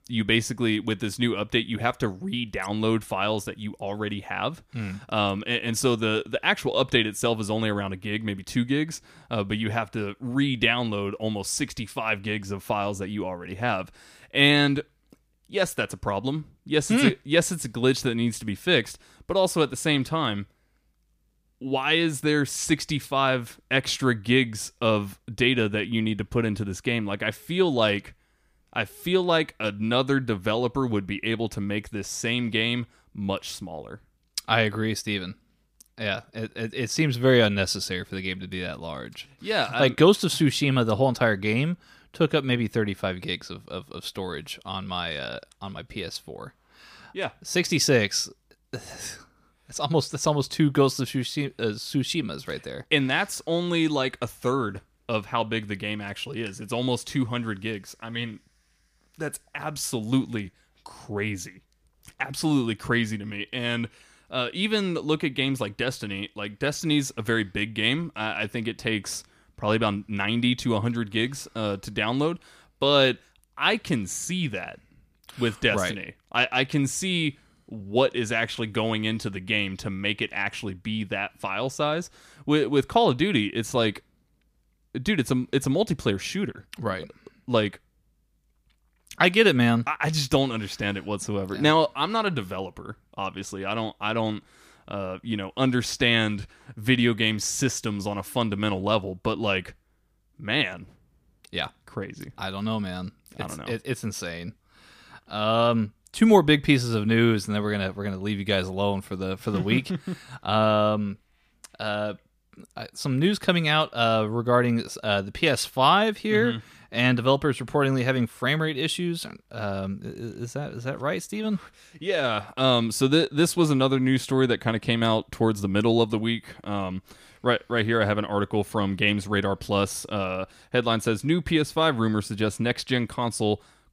you basically, with this new update, you have to re-download files that you already have. Hmm. Um, and, and so, the the actual update itself is only around a gig, maybe two gigs, uh, but you have to re-download almost sixty five gigs of files that you already have. And yes, that's a problem. Yes, it's hmm. a, yes, it's a glitch that needs to be fixed. But also at the same time. Why is there sixty-five extra gigs of data that you need to put into this game? Like, I feel like, I feel like another developer would be able to make this same game much smaller. I agree, Steven. Yeah, it, it, it seems very unnecessary for the game to be that large. Yeah, like I, Ghost of Tsushima, the whole entire game took up maybe thirty-five gigs of, of, of storage on my uh, on my PS4. Yeah, sixty-six. It's almost, it's almost two ghosts of Tsushima, uh, tsushimas right there and that's only like a third of how big the game actually is it's almost 200 gigs i mean that's absolutely crazy absolutely crazy to me and uh, even look at games like destiny like destiny's a very big game i, I think it takes probably about 90 to 100 gigs uh, to download but i can see that with destiny right. I, I can see what is actually going into the game to make it actually be that file size with with call of duty it's like dude it's a it's a multiplayer shooter right like I get it man I just don't understand it whatsoever now I'm not a developer obviously i don't I don't uh you know understand video game systems on a fundamental level, but like man yeah crazy I don't know man i it's, don't know it, it's insane um Two more big pieces of news, and then we're gonna we're gonna leave you guys alone for the for the week. um, uh, some news coming out uh, regarding uh, the PS5 here, mm-hmm. and developers reportedly having frame rate issues. Um, is that is that right, Stephen? Yeah. Um, so th- this was another news story that kind of came out towards the middle of the week. Um, right right here, I have an article from Games Radar Plus. Uh, headline says: New PS5 rumors suggest next gen console.